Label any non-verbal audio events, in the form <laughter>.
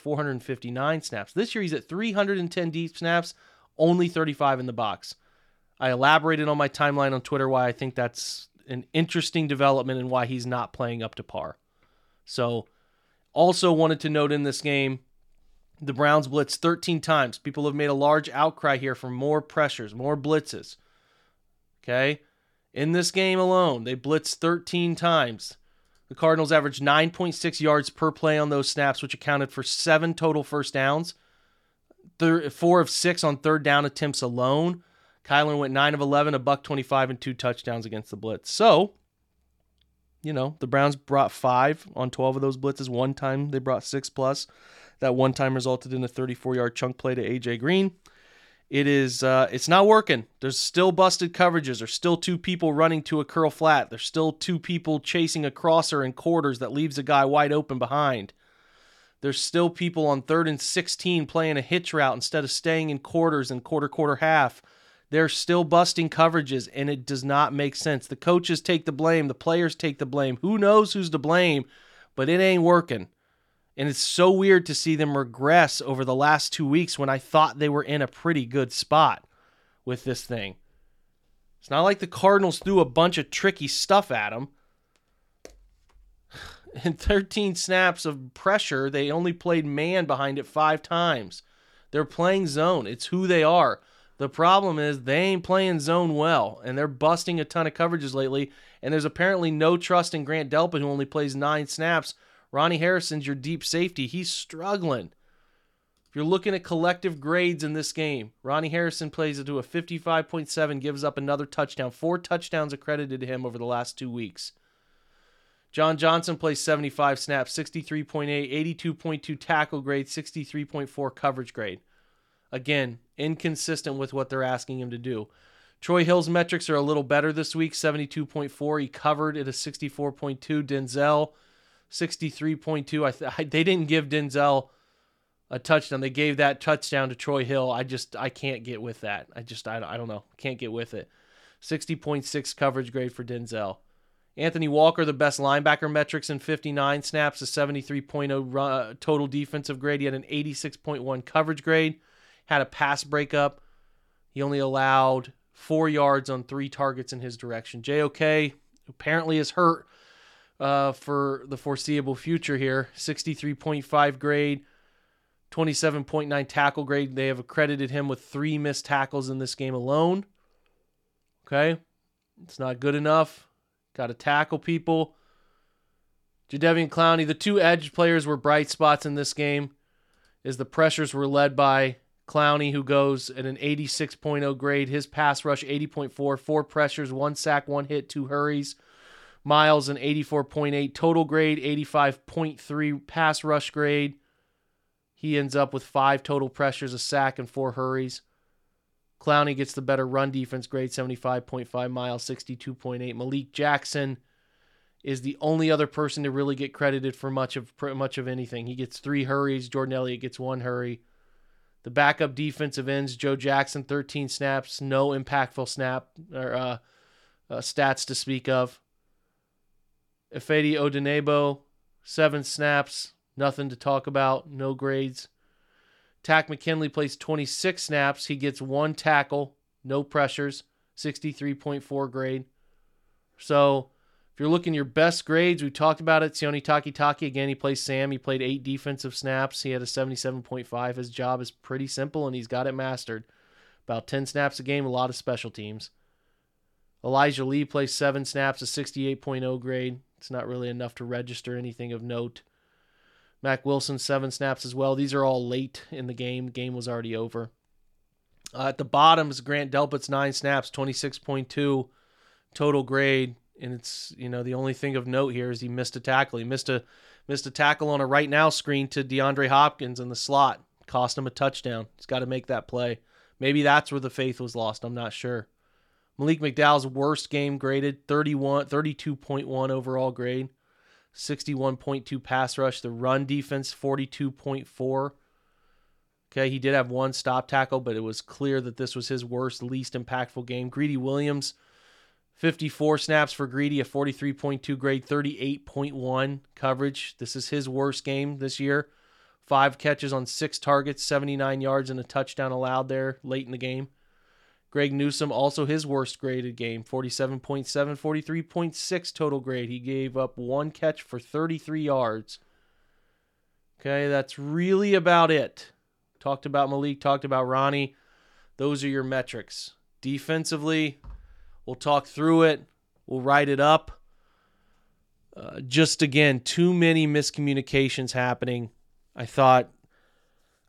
snaps. This year he's at 310 deep snaps, only 35 in the box. I elaborated on my timeline on Twitter why I think that's an interesting development and why he's not playing up to par. So, also wanted to note in this game the Browns blitzed 13 times. People have made a large outcry here for more pressures, more blitzes. Okay. In this game alone, they blitzed 13 times. The Cardinals averaged 9.6 yards per play on those snaps, which accounted for seven total first downs, four of six on third down attempts alone. Kyler went nine of 11, a buck 25, and two touchdowns against the Blitz. So. You know, the Browns brought five on 12 of those blitzes. One time they brought six plus. That one time resulted in a 34-yard chunk play to AJ Green. It is uh it's not working. There's still busted coverages. There's still two people running to a curl flat. There's still two people chasing a crosser in quarters that leaves a guy wide open behind. There's still people on third and sixteen playing a hitch route instead of staying in quarters and quarter, quarter half. They're still busting coverages, and it does not make sense. The coaches take the blame. The players take the blame. Who knows who's to blame? But it ain't working. And it's so weird to see them regress over the last two weeks when I thought they were in a pretty good spot with this thing. It's not like the Cardinals threw a bunch of tricky stuff at them. <laughs> in 13 snaps of pressure, they only played man behind it five times. They're playing zone, it's who they are. The problem is they ain't playing zone well, and they're busting a ton of coverages lately. And there's apparently no trust in Grant Delpit, who only plays nine snaps. Ronnie Harrison's your deep safety; he's struggling. If you're looking at collective grades in this game, Ronnie Harrison plays into a 55.7, gives up another touchdown, four touchdowns accredited to him over the last two weeks. John Johnson plays 75 snaps, 63.8, 82.2 tackle grade, 63.4 coverage grade. Again inconsistent with what they're asking him to do. Troy Hill's metrics are a little better this week, 72.4. He covered at a 64.2. Denzel, 63.2. I th- I, they didn't give Denzel a touchdown. They gave that touchdown to Troy Hill. I just I can't get with that. I just, I, I don't know, can't get with it. 60.6 coverage grade for Denzel. Anthony Walker, the best linebacker metrics in 59 snaps, a 73.0 run, uh, total defensive grade. He had an 86.1 coverage grade. Had a pass breakup. He only allowed four yards on three targets in his direction. J.O.K. apparently is hurt uh, for the foreseeable future here. 63.5 grade, 27.9 tackle grade. They have accredited him with three missed tackles in this game alone. Okay. It's not good enough. Got to tackle people. Jadevian Clowney, the two edge players were bright spots in this game as the pressures were led by. Clowney, who goes at an 86.0 grade, his pass rush 80.4, four pressures, one sack, one hit, two hurries. Miles, an 84.8 total grade, 85.3 pass rush grade. He ends up with five total pressures, a sack, and four hurries. Clowney gets the better run defense grade, 75.5. Miles, 62.8. Malik Jackson is the only other person to really get credited for much of, much of anything. He gets three hurries. Jordan Elliott gets one hurry. The backup defensive ends: Joe Jackson, 13 snaps, no impactful snap or uh, uh, stats to speak of. Efedi Odenebo, seven snaps, nothing to talk about, no grades. Tack McKinley plays 26 snaps. He gets one tackle, no pressures, 63.4 grade. So. If you're looking at your best grades, we talked about it. takie- Takitaki again, he plays SAM, he played 8 defensive snaps. He had a 77.5. His job is pretty simple and he's got it mastered. About 10 snaps a game, a lot of special teams. Elijah Lee plays 7 snaps a 68.0 grade. It's not really enough to register anything of note. Mac Wilson 7 snaps as well. These are all late in the game. Game was already over. Uh, at the bottom is Grant Delpit's 9 snaps, 26.2 total grade. And it's you know the only thing of note here is he missed a tackle he missed a missed a tackle on a right now screen to DeAndre Hopkins in the slot cost him a touchdown he's got to make that play maybe that's where the faith was lost I'm not sure Malik McDowell's worst game graded 31, 32.1 overall grade 61.2 pass rush the run defense 42.4 okay he did have one stop tackle but it was clear that this was his worst least impactful game Greedy Williams. 54 snaps for Greedy, a 43.2 grade, 38.1 coverage. This is his worst game this year. Five catches on six targets, 79 yards and a touchdown allowed there late in the game. Greg Newsome also his worst graded game, 47.7, 43.6 total grade. He gave up one catch for 33 yards. Okay, that's really about it. Talked about Malik, talked about Ronnie. Those are your metrics defensively. We'll talk through it. We'll write it up. Uh, just again, too many miscommunications happening. I thought,